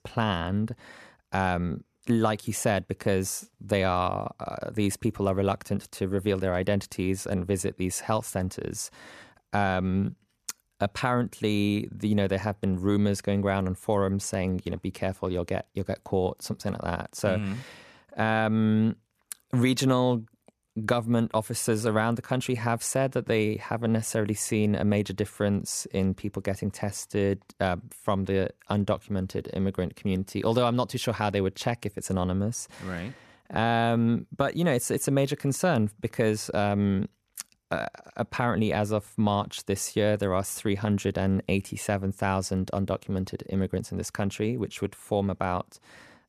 planned, um, like you said, because they are uh, these people are reluctant to reveal their identities and visit these health centers. Um, Apparently, the, you know there have been rumors going around on forums saying, you know be careful you'll get you'll get caught something like that so mm-hmm. um regional government officers around the country have said that they haven't necessarily seen a major difference in people getting tested uh, from the undocumented immigrant community, although I'm not too sure how they would check if it's anonymous right um but you know it's it's a major concern because um uh, apparently, as of March this year, there are three hundred and eighty-seven thousand undocumented immigrants in this country, which would form about uh,